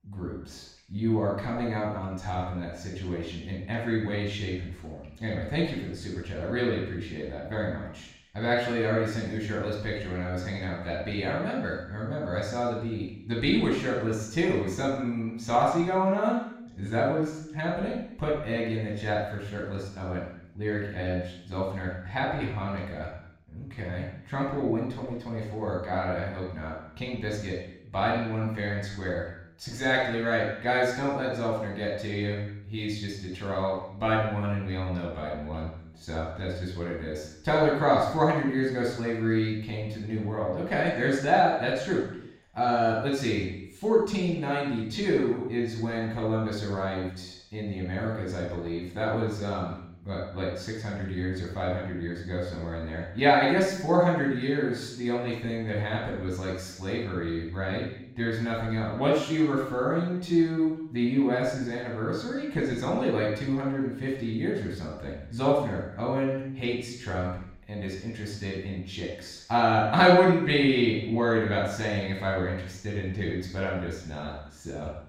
groups. You are coming out on top in that situation in every way, shape, and form. Anyway, thank you for the super chat. I really appreciate that very much. I've actually already sent you a shirtless picture when I was hanging out with that bee. I remember. I remember. I saw the bee. The bee was shirtless too. Was something saucy going on? Is that what was happening? Put egg in the chat for shirtless Owen. Lyric Edge. Zolfner. Happy Hanukkah. Okay. Trump will win 2024. God, I hope not. King Biscuit. Biden won fair and square. That's exactly right. Guys, don't let Zolfner get to you. He's just a troll. Biden won, and we all know Biden won. So that's just what it is. Tyler Cross, four hundred years ago slavery came to the new world. Okay, there's that. That's true. Uh let's see. Fourteen ninety two is when Columbus arrived in the Americas, I believe. That was um, what, like 600 years or 500 years ago, somewhere in there? Yeah, I guess 400 years, the only thing that happened was like slavery, right? There's nothing else. Was she referring to the US's anniversary? Because it's only like 250 years or something. Zolfner, Owen hates Trump and is interested in chicks. Uh, I wouldn't be worried about saying if I were interested in dudes, but I'm just not, so.